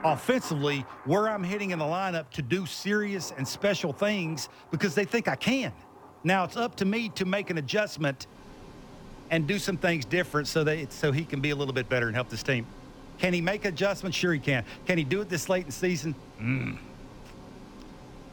offensively, where I'm hitting in the lineup to do serious and special things because they think I can. Now it's up to me to make an adjustment and do some things different so they so he can be a little bit better and help this team. Can he make adjustments? Sure, he can. Can he do it this late in season? Mm.